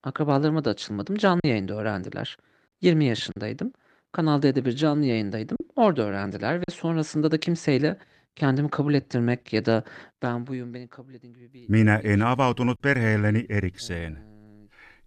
akrabalarıma da açılmadım. Canlı yayında öğrendiler. 20 yaşındaydım. Kanalda da bir canlı yayındaydım. Orada öğrendiler ve sonrasında da kimseyle minä en avautunut perheelleni erikseen.